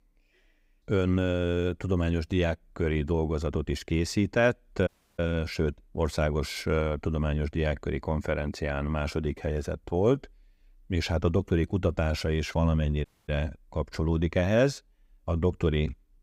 Ön tudományos diákköri dolgozatot is készített, sőt országos uh, tudományos diákköri konferencián második helyezett volt, és hát a doktori kutatása is valamennyire kapcsolódik ehhez. A doktori